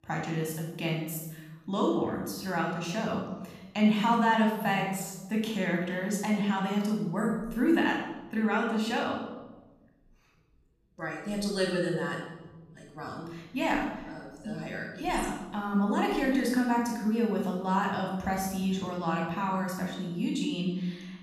prejudice against lowborns throughout the show, and how that affects right. the characters and how they have to work through that throughout the show. Right, they have to live within that like realm yeah of the hierarchy yeah um, a lot of characters come back to korea with a lot of prestige or a lot of power especially eugene